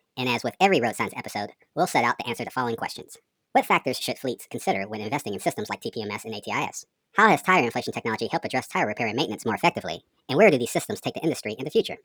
And as with every Road Signs episode, we'll set out to answer the following questions What factors should fleets consider when investing in systems like TPMS and ATIS? How has tire inflation technology helped address tire repair and maintenance more effectively? And where do these systems take the industry in the future?